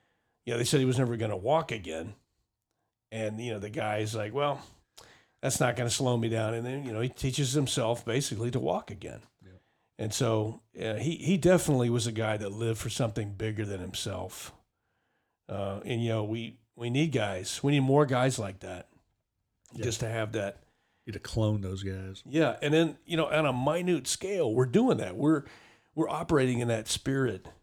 know, they said he was never going to walk again and you know the guy's like well that's not going to slow me down and then you know he teaches himself basically to walk again and so yeah, he he definitely was a guy that lived for something bigger than himself. Uh, and you know we, we need guys. we need more guys like that yeah. just to have that you need to clone those guys. yeah and then you know on a minute scale, we're doing that we're we're operating in that spirit